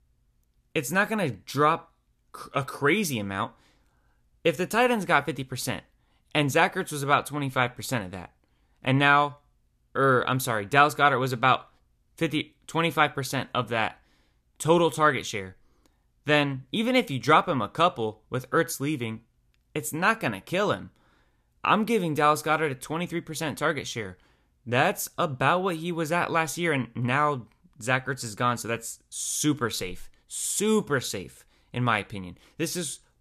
it's not going to drop a crazy amount. if the titans got 50%, and zach ertz was about 25% of that, and now, or, er, I'm sorry, Dallas Goddard was about 50, 25% of that total target share. Then, even if you drop him a couple with Ertz leaving, it's not going to kill him. I'm giving Dallas Goddard a 23% target share. That's about what he was at last year. And now Zach Ertz is gone. So, that's super safe. Super safe, in my opinion. This is